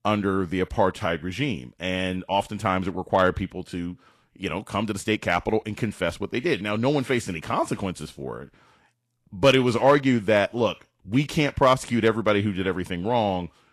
under the apartheid regime and oftentimes it required people to you know come to the state capitol and confess what they did now no one faced any consequences for it but it was argued that look we can't prosecute everybody who did everything wrong